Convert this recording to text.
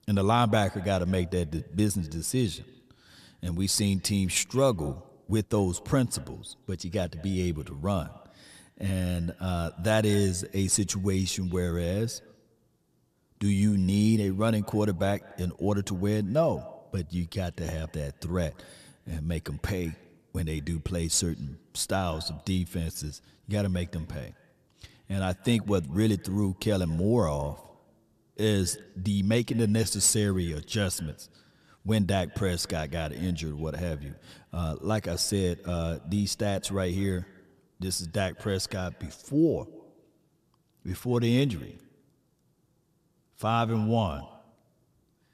and the linebacker got to make that business decision. And we've seen teams struggle with those principles, but you got to be able to run. And uh, that is a situation whereas... Do you need a running quarterback in order to win? No, but you got to have that threat and make them pay when they do play certain styles of defenses. You got to make them pay. And I think what really threw Kelly Moore off is the making the necessary adjustments when Dak Prescott got injured, or what have you. Uh, like I said, uh, these stats right here, this is Dak Prescott before, before the injury. 5